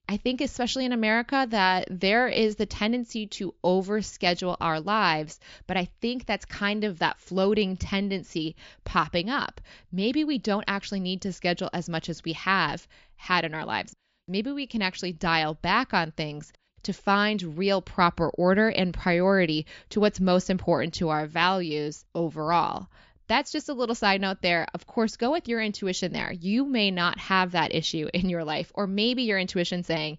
I think, especially in America, that there is the tendency to over schedule our lives. But I think that's kind of that floating tendency popping up. Maybe we don't actually need to schedule as much as we have had in our lives. Maybe we can actually dial back on things to find real proper order and priority to what's most important to our values overall that's just a little side note there of course go with your intuition there you may not have that issue in your life or maybe your intuition saying